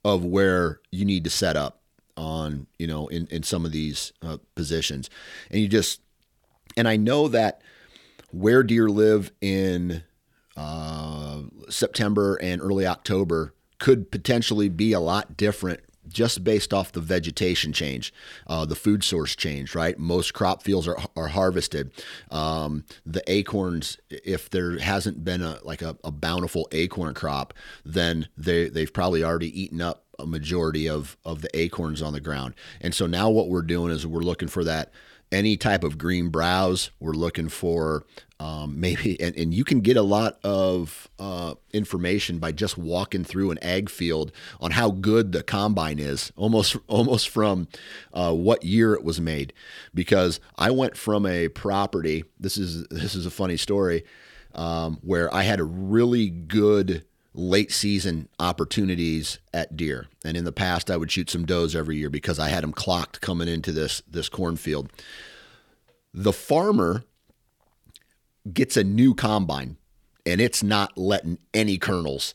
Of where you need to set up, on you know, in, in some of these uh, positions, and you just and I know that where deer live in uh, September and early October could potentially be a lot different just based off the vegetation change uh, the food source change right most crop fields are, are harvested um, the acorns if there hasn't been a like a, a bountiful acorn crop then they, they've probably already eaten up a majority of of the acorns on the ground And so now what we're doing is we're looking for that, any type of green browse we're looking for um, maybe and, and you can get a lot of uh, information by just walking through an ag field on how good the combine is almost almost from uh, what year it was made because i went from a property this is this is a funny story um, where i had a really good late season opportunities at deer. And in the past I would shoot some does every year because I had them clocked coming into this this cornfield. The farmer gets a new combine and it's not letting any kernels